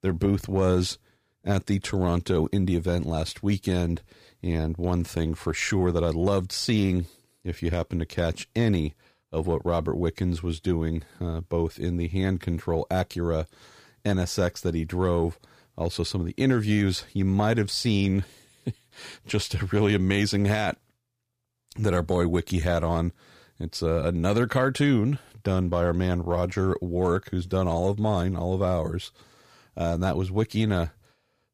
their booth was at the toronto indie event last weekend and one thing for sure that i loved seeing if you happen to catch any. Of what Robert Wickens was doing, uh, both in the hand control Acura NSX that he drove, also some of the interviews. You might have seen just a really amazing hat that our boy Wickie had on. It's uh, another cartoon done by our man Roger Warwick, who's done all of mine, all of ours, uh, and that was Wickie in a